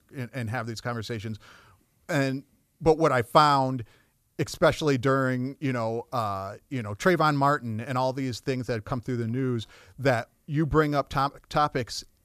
and have these conversations. and But what I found. Especially during, you know, uh, you know Trayvon Martin and all these things that come through the news. That you bring up top- topics,